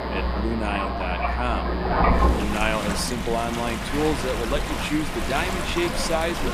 at Bluenile.com. A Blue Nile has simple online tools that will let you choose the diamond shape, size, and